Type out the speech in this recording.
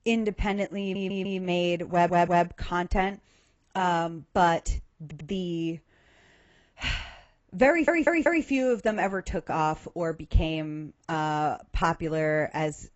independently made web content um, but the very few of them ever took off or became uh, popular as